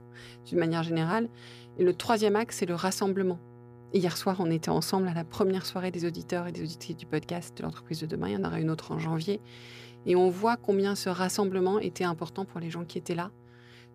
d'une manière générale et le troisième axe c'est le rassemblement. Hier soir, on était ensemble à la première soirée des auditeurs et des auditrices du podcast de l'entreprise de demain. Il y en aura une autre en janvier. Et on voit combien ce rassemblement était important pour les gens qui étaient là,